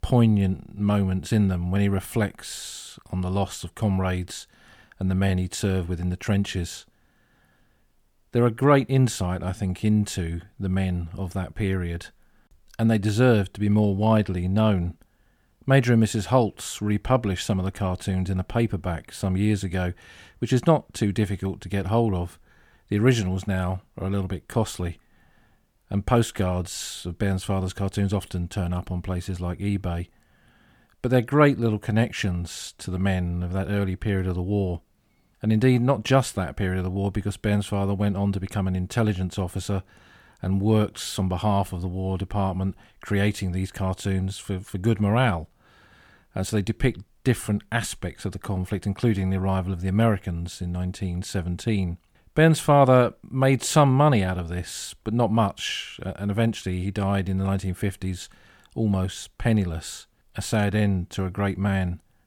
poignant moments in them when he reflects on the loss of comrades and the men he'd served within the trenches. There are great insight, I think, into the men of that period, and they deserve to be more widely known. Major and Mrs. Holtz republished some of the cartoons in a paperback some years ago, which is not too difficult to get hold of. The originals now are a little bit costly, and postcards of Ben's father's cartoons often turn up on places like eBay. But they're great little connections to the men of that early period of the war. And indeed, not just that period of the war because Ben's father went on to become an intelligence officer and worked on behalf of the War Department, creating these cartoons for, for good morale, as so they depict different aspects of the conflict, including the arrival of the Americans in 1917. Ben's father made some money out of this, but not much, and eventually he died in the 1950s, almost penniless, a sad end to a great man